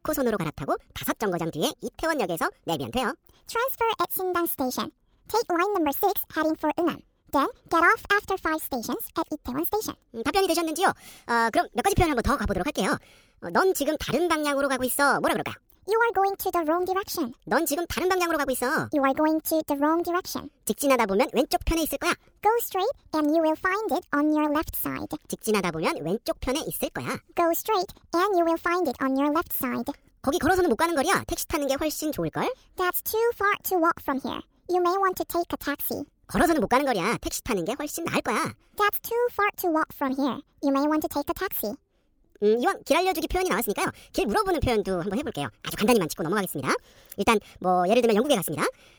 6호선으로 갈아타고, 다섯 정거장 뒤에 이태원역에서 내리면 돼요. Transfer at 신당 station. Take line number six heading for 은암. Then get off after five stations at i t e w 태 n station. 음, 답변이 되셨는지요? 어, 그럼 몇 가지 표현을 한번 더 가보도록 할게요. 어, 넌 지금 다른 방향으로 가고 있어. 뭐라 그럴까요? You are going to the wrong direction. 넌 지금 다른 방향으로 가고 있어. You are going to the wrong direction. 직진하다 보면 왼쪽 편에 있을 거야. Go straight. And you will find it on your left side. 직진하다 보면 왼쪽 편에 있을 거야. Go straight and you will find it on your left side. 거기 걸어서는 못 가는 거리야. 택시 타는 게 훨씬 좋을걸? That's too far to walk from here. You may want to take a taxi. 걸어서는 못 가는 거리야. 택시 타는 게 훨씬 나을 거야. That's too far to walk from here. You may want to take a taxi. 음, 이왕 길 알려 주기 표현이 나왔으니까요. 길 물어보는 표현도 한번 해 볼게요. 아주 간단히만 짚고 넘어가겠습니다. 일단 뭐 예를 들면 영국에 갔습니다.